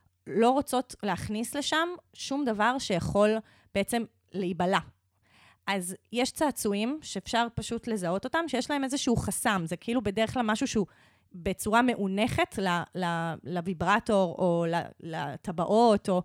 לא רוצות להכניס לשם שום דבר שיכול בעצם להיבלע. אז יש צעצועים שאפשר פשוט לזהות אותם, שיש להם איזשהו חסם, זה כאילו בדרך כלל משהו שהוא... בצורה מאונכת לוויברטור ל- או ל- לטבעות או